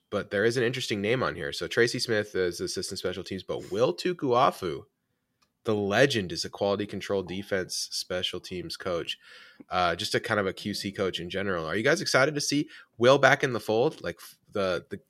but there is an interesting name on here. So Tracy Smith is assistant special teams, but Will Tukuafu, the legend, is a quality control defense special teams coach, Uh just a kind of a QC coach in general. Are you guys excited to see Will back in the fold? Like the the